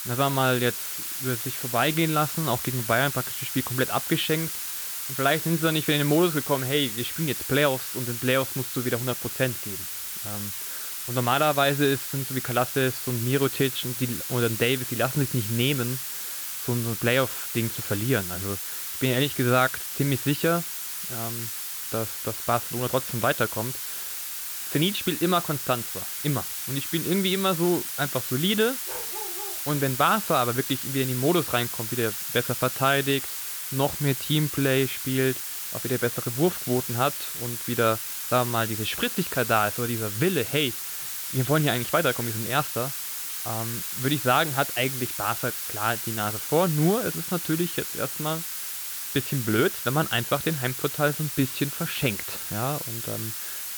na, sagen wir mal, jetzt über sich vorbeigehen lassen, auch gegen Bayern praktisch das Spiel komplett abgeschenkt. Und vielleicht sind sie dann nicht wieder in den Modus gekommen, hey, wir spielen jetzt Playoffs und in den Playoffs musst du wieder 100% geben. Ähm, und normalerweise ist, sind so wie Kalassis und Mirotic und, die, und Davis, die lassen sich nicht nehmen, so ein Playoff-Ding zu verlieren. Also, ich bin ehrlich gesagt ziemlich sicher, ähm, dass, das Barcelona trotzdem weiterkommt. Zenit spielt immer Konstanz war. Immer. Und ich spielen irgendwie immer so, einfach solide. Und wenn Barca aber wirklich wieder in den Modus reinkommt, wieder besser verteidigt, noch mehr Teamplay spielt, auch wieder bessere Wurfquoten hat und wieder, sagen wir mal, diese Spritzigkeit da ist oder dieser Wille, hey, wir wollen hier eigentlich weiterkommen, wir sind Erster, ähm, würde ich sagen, hat eigentlich Barca klar die Nase vor. Nur, es ist natürlich jetzt erstmal ein bisschen blöd, wenn man einfach den Heimvorteil so ein bisschen verschenkt. Ja, und ähm,